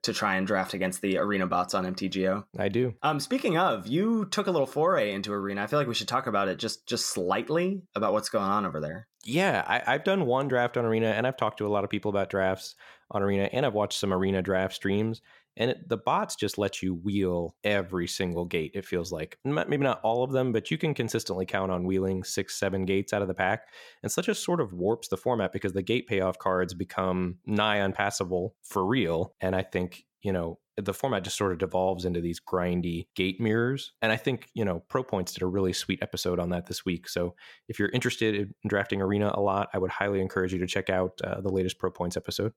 to try and draft against the arena bots on MTGO. I do. Um speaking of, you took a little foray into arena. I feel like we should talk about it just just slightly about what's going on over there yeah I, i've done one draft on arena and i've talked to a lot of people about drafts on arena and i've watched some arena draft streams and it, the bots just let you wheel every single gate it feels like maybe not all of them but you can consistently count on wheeling six seven gates out of the pack and such so just sort of warps the format because the gate payoff cards become nigh unpassable for real and i think you know the format just sort of devolves into these grindy gate mirrors and i think you know pro points did a really sweet episode on that this week so if you're interested in drafting arena a lot i would highly encourage you to check out uh, the latest pro points episode